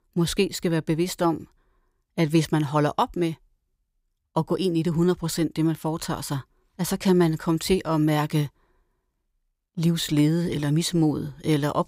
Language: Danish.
måske skal være bevidst om at hvis man holder op med at gå ind i det 100%, det man foretager sig, at så kan man komme til at mærke livslede eller mismod eller